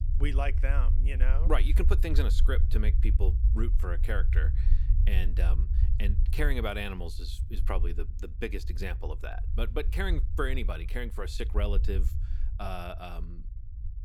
we like them, you know. Right. You can put things in a script to make people root for a character, and um, and caring about animals is is probably the the biggest example of that. But but caring for anybody, caring for a sick relative, uh, um